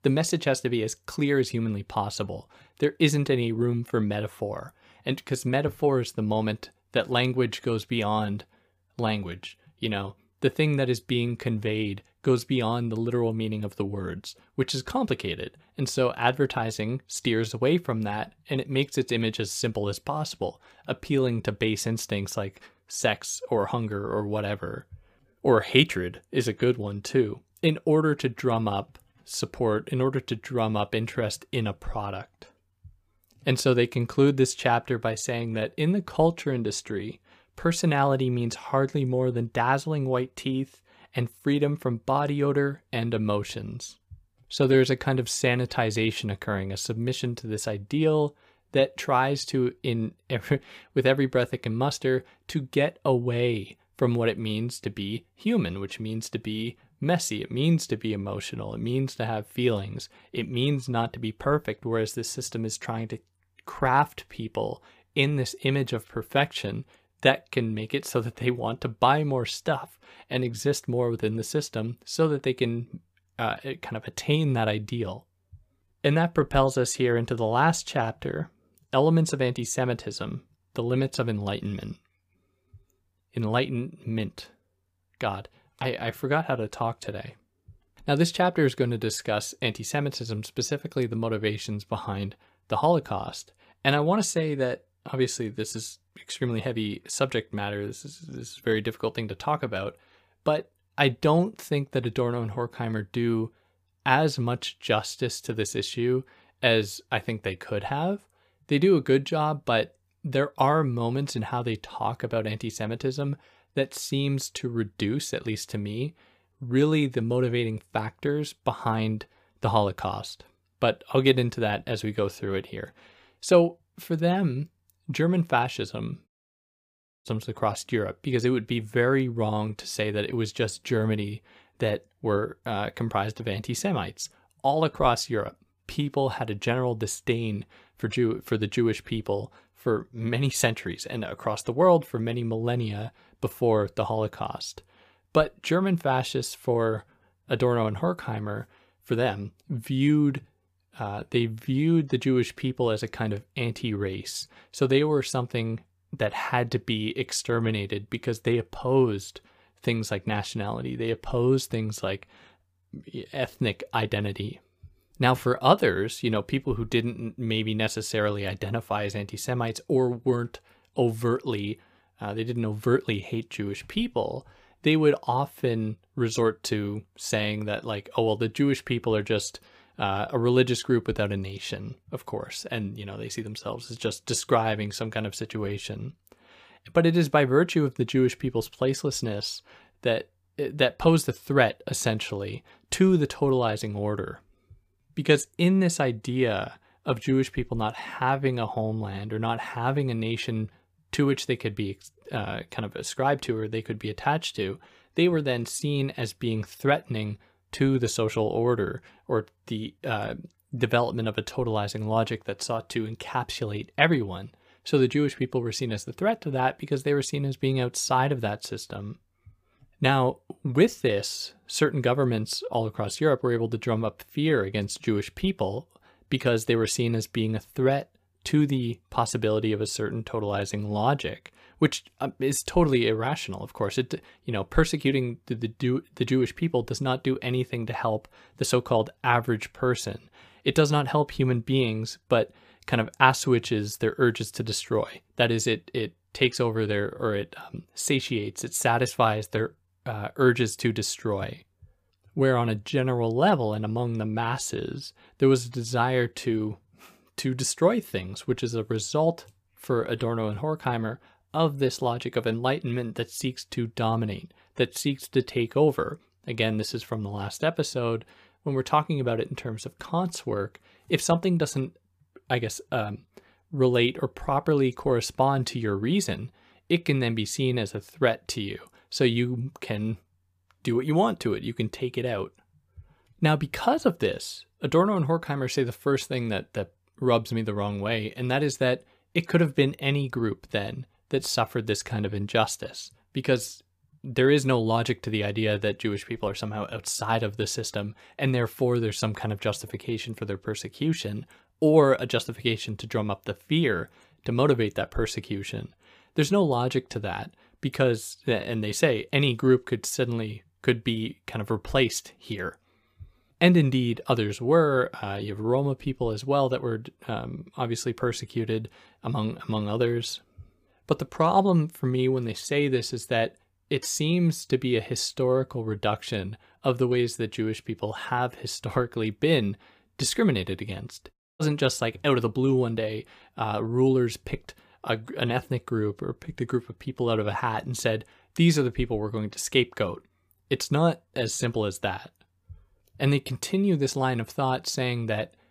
the message has to be as clear as humanly possible. There isn't any room for metaphor. And because metaphor is the moment that language goes beyond language, you know, the thing that is being conveyed. Goes beyond the literal meaning of the words, which is complicated. And so advertising steers away from that and it makes its image as simple as possible, appealing to base instincts like sex or hunger or whatever. Or hatred is a good one too, in order to drum up support, in order to drum up interest in a product. And so they conclude this chapter by saying that in the culture industry, personality means hardly more than dazzling white teeth and freedom from body odor and emotions so there's a kind of sanitization occurring a submission to this ideal that tries to in every, with every breath it can muster to get away from what it means to be human which means to be messy it means to be emotional it means to have feelings it means not to be perfect whereas this system is trying to craft people in this image of perfection that can make it so that they want to buy more stuff and exist more within the system so that they can uh, kind of attain that ideal. And that propels us here into the last chapter Elements of Antisemitism, the Limits of Enlightenment. Enlightenment. God, I, I forgot how to talk today. Now, this chapter is going to discuss antisemitism, specifically the motivations behind the Holocaust. And I want to say that obviously, this is extremely heavy subject matter. This is, this is a very difficult thing to talk about. but i don't think that adorno and horkheimer do as much justice to this issue as i think they could have. they do a good job, but there are moments in how they talk about anti-semitism that seems to reduce, at least to me, really the motivating factors behind the holocaust. but i'll get into that as we go through it here. so for them, German fascism fascisms across Europe because it would be very wrong to say that it was just Germany that were uh, comprised of anti-semites all across Europe people had a general disdain for Jew- for the Jewish people for many centuries and across the world for many millennia before the holocaust but German fascists for Adorno and Horkheimer for them viewed uh, they viewed the Jewish people as a kind of anti race. So they were something that had to be exterminated because they opposed things like nationality. They opposed things like ethnic identity. Now, for others, you know, people who didn't maybe necessarily identify as anti Semites or weren't overtly, uh, they didn't overtly hate Jewish people, they would often resort to saying that, like, oh, well, the Jewish people are just. Uh, a religious group without a nation of course and you know they see themselves as just describing some kind of situation but it is by virtue of the jewish people's placelessness that that posed the threat essentially to the totalizing order because in this idea of jewish people not having a homeland or not having a nation to which they could be uh, kind of ascribed to or they could be attached to they were then seen as being threatening to the social order or the uh, development of a totalizing logic that sought to encapsulate everyone. So the Jewish people were seen as the threat to that because they were seen as being outside of that system. Now, with this, certain governments all across Europe were able to drum up fear against Jewish people because they were seen as being a threat to the possibility of a certain totalizing logic which um, is totally irrational of course it you know persecuting the the, Jew, the Jewish people does not do anything to help the so-called average person it does not help human beings but kind of assuages their urges to destroy that is it it takes over their or it um, satiates it satisfies their uh, urges to destroy where on a general level and among the masses there was a desire to to destroy things which is a result for adorno and horkheimer of this logic of enlightenment that seeks to dominate, that seeks to take over. Again, this is from the last episode when we're talking about it in terms of Kant's work. If something doesn't, I guess, um, relate or properly correspond to your reason, it can then be seen as a threat to you. So you can do what you want to it. You can take it out. Now, because of this, Adorno and Horkheimer say the first thing that that rubs me the wrong way, and that is that it could have been any group then. That suffered this kind of injustice because there is no logic to the idea that Jewish people are somehow outside of the system, and therefore there's some kind of justification for their persecution or a justification to drum up the fear to motivate that persecution. There's no logic to that because, and they say any group could suddenly could be kind of replaced here, and indeed others were. Uh, you have Roma people as well that were um, obviously persecuted among among others. But the problem for me when they say this is that it seems to be a historical reduction of the ways that Jewish people have historically been discriminated against. wasn't just like out of the blue one day, uh, rulers picked a, an ethnic group or picked a group of people out of a hat and said, "These are the people we're going to scapegoat." It's not as simple as that. And they continue this line of thought, saying that